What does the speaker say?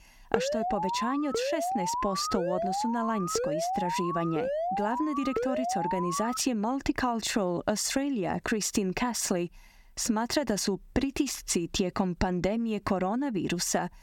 a što je povećanje od 16% u odnosu na lanjsko istraživanje. Glavna direktorica organizacije Multicultural Australia, Christine Casley, smatra da su pritisci tijekom pandemije koronavirusa